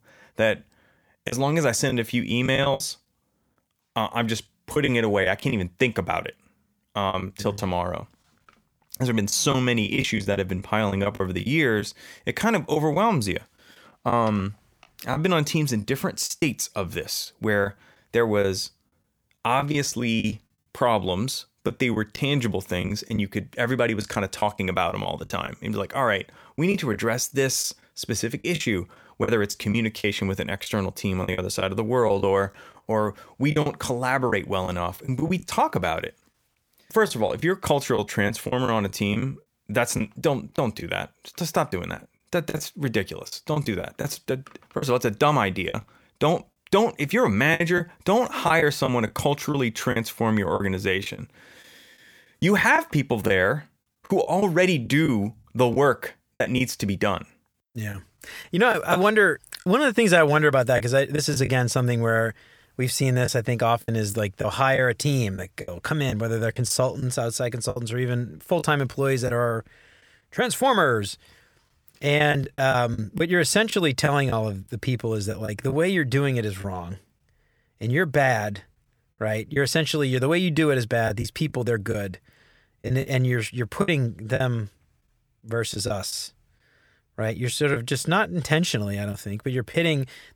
that as long as I send a few emails, uh, I'm just putting it away. I can't even think about it um, till mm-hmm. tomorrow. As there have been so many issues that have been piling up over the years, it kind of overwhelms you. Um, I've been on teams in different states of this where there was obviously problems. But they were tangible things, and you could everybody was kind of talking about them all the time. It would be like, all right, we need to address this specific issue, whether it's communication with an external team on the other side of the world or or we don't collaborate well enough and we talk about it first of all, if you're a cultural transformer on a team that's don't don't do that Just stop doing that that that's ridiculous don't do that that's that, first of all, it's a dumb idea don't don't if you're a manager, don't hire someone to culturally transform your organization. You have people there who already do the work that needs to be done. Yeah, you know, I, I wonder. One of the things I wonder about that because this is again something where we've seen this. I think often is like they'll hire a team that go come in, whether they're consultants, outside consultants, or even full time employees that are transformers. And um, what you're essentially telling all of the people is that like the way you're doing it is wrong, and you're bad, right? You're essentially you're the way you do it is bad. These people, they're good. And, and you're you're putting them versus us, right? you're sort of just not intentionally, I don't think, but you're pitting